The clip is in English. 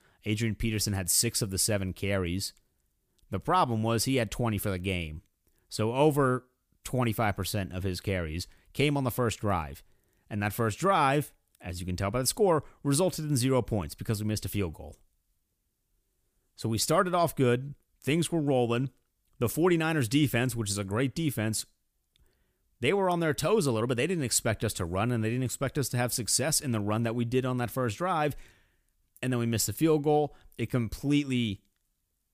Adrian Peterson had six of the seven carries. The problem was he had 20 for the game. So over 25% of his carries came on the first drive. And that first drive, as you can tell by the score, resulted in zero points because we missed a field goal. So we started off good. Things were rolling. The 49ers defense, which is a great defense, they were on their toes a little bit. They didn't expect us to run, and they didn't expect us to have success in the run that we did on that first drive. And then we missed the field goal. It completely